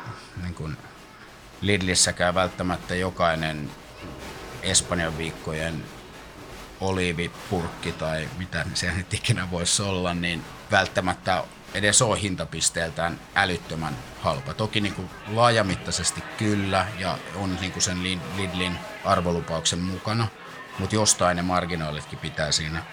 Niin kuin, Lidlissäkään välttämättä jokainen Espanjan viikkojen oliivipurkki tai mitä sehän niin ikinä voisi olla, niin välttämättä edes on hintapisteeltään älyttömän halpa. Toki niin kuin laajamittaisesti kyllä ja on niin kuin sen Lidlin arvolupauksen mukana, mutta jostain ne marginaalitkin pitää siinä,